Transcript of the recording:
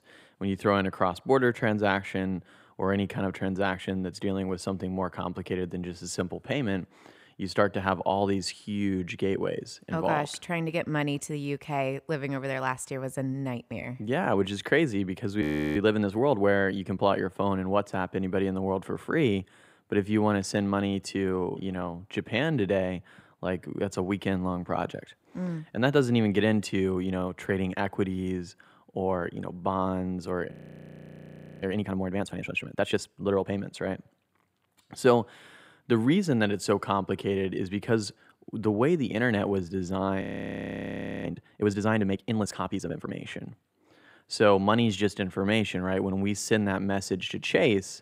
when you throw in a cross-border transaction or any kind of transaction that's dealing with something more complicated than just a simple payment you start to have all these huge gateways involved. oh gosh trying to get money to the uk living over there last year was a nightmare yeah which is crazy because we live in this world where you can pull out your phone and whatsapp anybody in the world for free but if you want to send money to you know japan today like that's a weekend long project mm. and that doesn't even get into you know trading equities or, you know, bonds or, or any kind of more advanced financial instrument. That's just literal payments, right? So, the reason that it's so complicated is because the way the internet was designed, it was designed to make endless copies of information. So, money's just information, right? When we send that message to Chase,